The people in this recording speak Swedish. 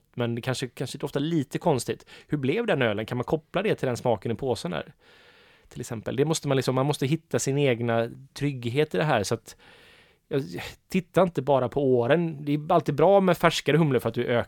men det kanske, kanske doftar lite konstigt. Hur blev den ölen? Kan man koppla det till den smaken i påsen? Här? Till exempel. Det måste man, liksom, man måste hitta sin egna trygghet i det här så att Titta inte bara på åren, det är alltid bra med färskare humlor för att du